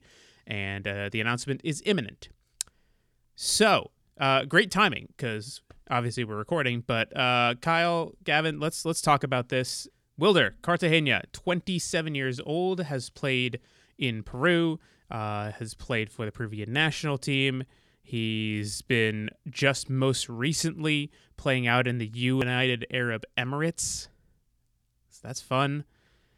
and uh, the announcement is imminent. So, uh, great timing because. Obviously, we're recording, but uh, Kyle, Gavin, let's let's talk about this. Wilder, Cartagena, 27 years old, has played in Peru, uh, has played for the Peruvian national team. He's been just most recently playing out in the United Arab Emirates. So that's fun.